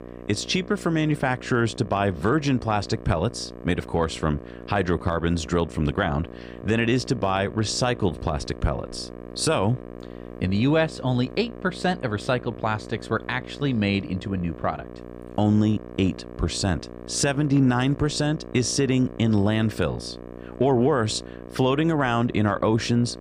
it's cheaper for manufacturers to buy virgin plastic pellets, made of course from hydrocarbons drilled from the ground, than it is to buy recycled plastic pellets. So. In the US, only 8% of recycled plastics were actually made into a new product. Only 8%. 79% is sitting in landfills, or worse, floating around in our oceans,